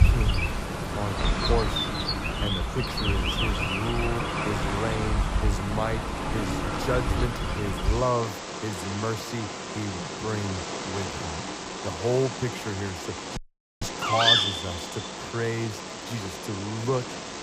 king on a horse and the picture is his rule his reign his might his judgment his love his mercy he will bring with him the whole picture here so just causes us to praise jesus to look